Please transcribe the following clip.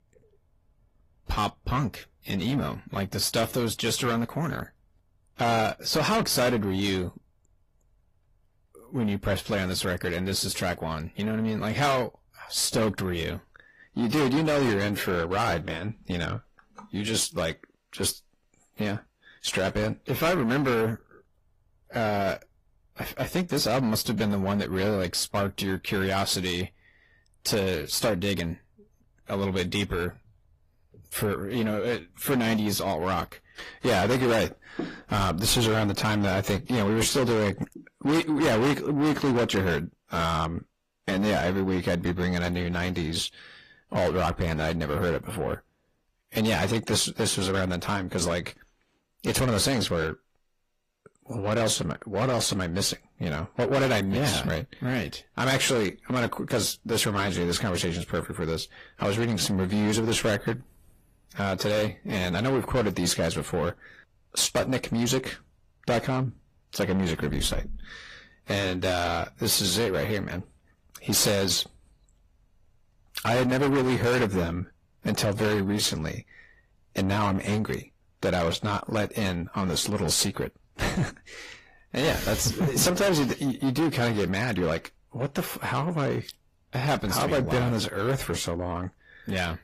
pop punk and emo, like the stuff that was just around the corner. Uh, so how excited were you when you pressed play on this record and this is track 1 you know what i mean like how stoked were you you dude you know you're in for a ride man you know you just like just yeah strap in if i remember uh i, I think this album must have been the one that really like sparked your curiosity to start digging a little bit deeper for you know for 90s alt rock yeah i think you're right uh, this was around the time that I think you know we were still doing we yeah week weekly what you heard um, and yeah every week I'd be bringing a new '90s alt rock band that I'd never heard it before and yeah I think this this was around that time because like it's one of those things where well, what else am I what else am I missing you know what what did I miss yeah, right right I'm actually I'm gonna because this reminds me this conversation is perfect for this I was reading some reviews of this record uh, today and I know we've quoted these guys before sputnikmusic.com it's like a music review site and uh, this is it right here man he says i had never really heard of them until very recently and now i'm angry that i was not let in on this little secret and yeah that's sometimes you, you do kind of get mad you're like what the f- how have i it happens how to have me i been lot. on this earth for so long yeah.